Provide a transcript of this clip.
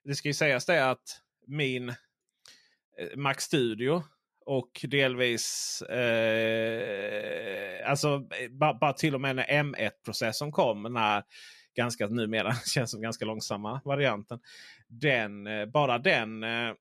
Det ska ju sägas det att min Mac Studio och delvis... Eh, alltså bara ba till och med M1-processorn kom. Den här ganska, numera känns som ganska långsamma varianten. den, Bara den